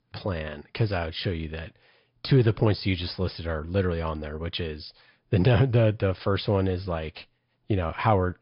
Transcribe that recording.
plan because I would show you that. Two of the points you just listed are literally on there. Which is the the the first one is like you know how